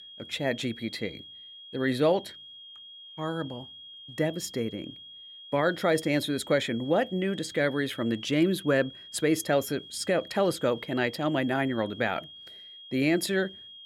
of ChatGPT. The result? Horrible. Devastating. BARD tries to answer this question What new discoveries from the James Webb Space Teleso- Telescope can I tell my nine year old about? The answer